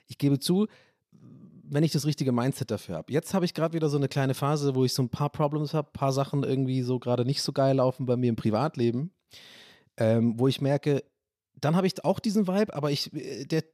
ich gebe zu, wenn ich das richtige Mindset dafür habe. Jetzt habe ich gerade wieder so eine kleine Phase, wo ich so ein paar Problems habe, ein paar Sachen irgendwie so gerade nicht so geil laufen bei mir im Privatleben, ähm, wo ich merke, dann habe ich auch diesen Vibe, aber das der,